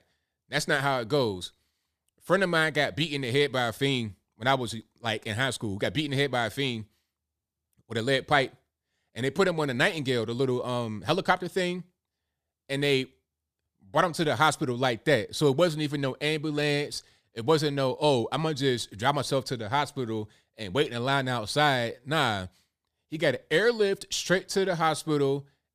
That's not how it goes. A friend of mine got beaten in the head by a fiend when I was like in high school. Got beaten in the head by a fiend with a lead pipe. And they put him on a nightingale, the little um, helicopter thing, and they brought him to the hospital like that. So it wasn't even no ambulance. It wasn't no oh, I'm gonna just drive myself to the hospital and wait in a line outside. Nah, he got airlift straight to the hospital,